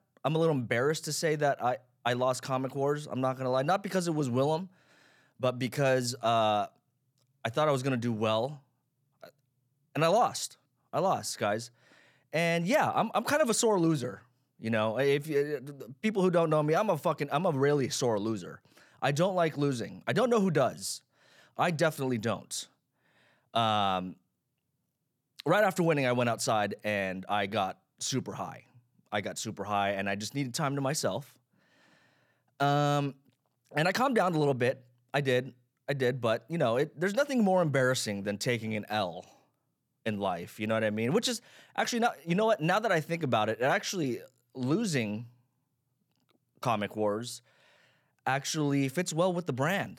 i'm a little embarrassed to say that i i lost comic wars i'm not gonna lie not because it was Willem, but because uh, i thought i was gonna do well and i lost i lost guys and yeah i'm, I'm kind of a sore loser you know if uh, people who don't know me i'm a fucking i'm a really sore loser I don't like losing. I don't know who does. I definitely don't. Um, right after winning, I went outside and I got super high. I got super high, and I just needed time to myself. Um, and I calmed down a little bit. I did. I did. But you know, it, there's nothing more embarrassing than taking an L in life. You know what I mean? Which is actually not. You know what? Now that I think about it, it actually losing Comic Wars actually fits well with the brand